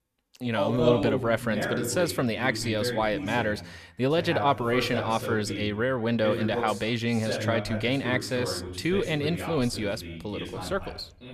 you know a little bit of reference but it says from the axios why it matters the alleged operation offers a rare window into how beijing has tried to gain access to and influence us political circles